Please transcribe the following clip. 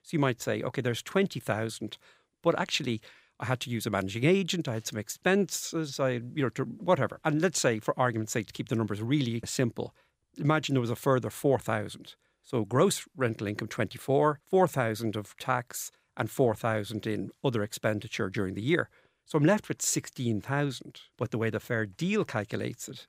So you might say, okay, there's 20,000, but actually, i had to use a managing agent i had some expenses i you know to whatever and let's say for argument's sake to keep the numbers really simple imagine there was a further 4000 so gross rental income 24 4000 of tax and 4000 in other expenditure during the year so i'm left with 16000 but the way the fair deal calculates it